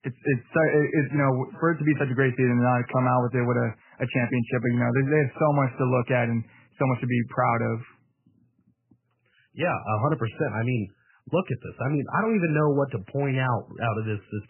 it's it's it's it, you know, for it to be such a great season and not to come out with it with a, a championship, but you know, they have so much to look at and so much to be proud of. Yeah, a hundred percent. I mean. Look at this! I mean, I don't even know what to point out out of this this